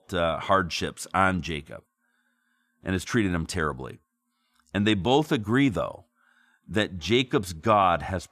uh, hardships on Jacob, and has treated him terribly. And they both agree, though, that Jacob's God has